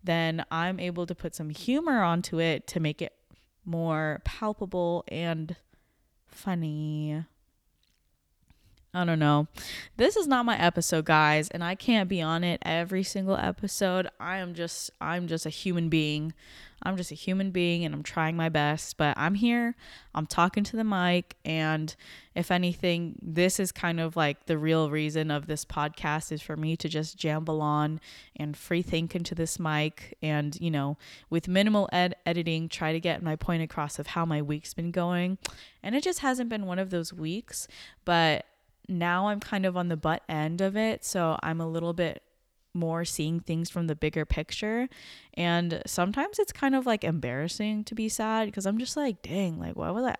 then i'm able to put some humor onto it to make it more palpable and funny i don't know this is not my episode guys and i can't be on it every single episode i am just i'm just a human being i'm just a human being and i'm trying my best but i'm here i'm talking to the mic and if anything this is kind of like the real reason of this podcast is for me to just jamble on and free think into this mic and you know with minimal ed- editing try to get my point across of how my week's been going and it just hasn't been one of those weeks but now i'm kind of on the butt end of it so i'm a little bit more seeing things from the bigger picture and sometimes it's kind of like embarrassing to be sad because i'm just like dang like why was i